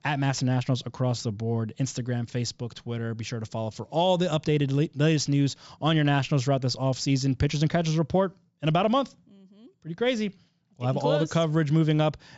at Mass Nationals across the board, Instagram, Facebook, Twitter. Be sure to follow for all the updated latest news on your Nationals throughout this offseason. Pitchers and catches report in about a month. Mm-hmm. Pretty crazy. We'll have all close. the coverage moving up